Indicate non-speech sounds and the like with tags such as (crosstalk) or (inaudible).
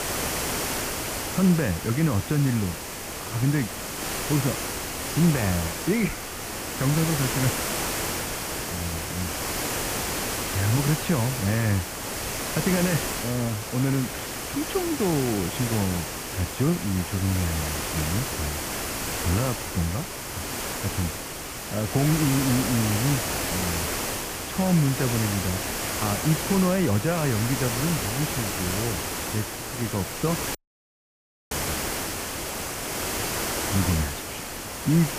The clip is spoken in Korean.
선배 여기는 어쩐 일로 아 근데 거기서 선배 (laughs) 경상도 사투리가 <사춘간. 웃음> 말하면 예. 제가 뭐 그렇지요. 예. 하여튼 간에, 어, 오늘은 충청도신 것 같죠? 이조성래 씨는요? 아, 전라북도인가? 하여튼, 어, 0222님이 어, 처음 문자 보냅니다. 아이 코너의 여자 연기자분은 누구신지요? 게스트 소개가 없어? 궁금합니다. 궁금해하십시오.